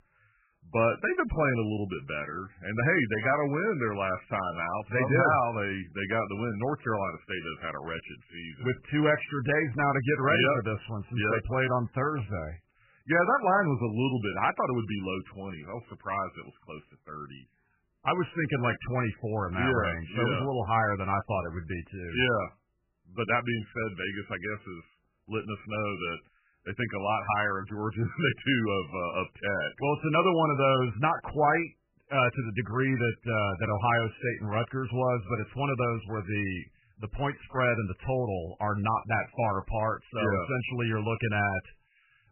but they've been playing a little bit better, and hey, they got a win their last time out. They now They they got the win. North Carolina State has had a wretched season. With two extra days now to get ready yep. for this one, since yep. they played on Thursday. Yeah, that line was a little bit. I thought it would be low twenties. I was surprised it was close to thirty. I was thinking like twenty four in that yeah, range. So yeah. it was a little higher than I thought it would be too. Yeah. But that being said, Vegas, I guess, is letting us know that. They think a lot higher of Georgia than they do of, uh, of Tech. Well, it's another one of those not quite uh, to the degree that uh, that Ohio State and Rutgers was, but it's one of those where the the point spread and the total are not that far apart. So yeah. essentially, you're looking at